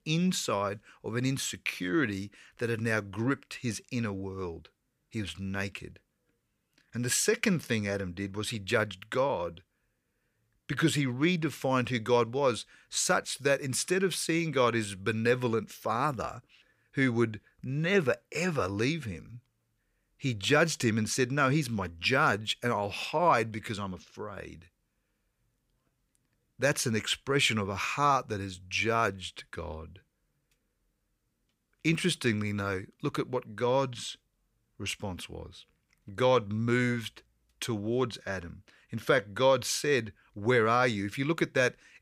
inside of an insecurity that had now gripped his inner world he was naked and the second thing adam did was he judged god because he redefined who god was such that instead of seeing god as benevolent father who would never ever leave him he judged him and said, No, he's my judge, and I'll hide because I'm afraid. That's an expression of a heart that has judged God. Interestingly, though, look at what God's response was. God moved towards Adam. In fact, God said, Where are you? If you look at that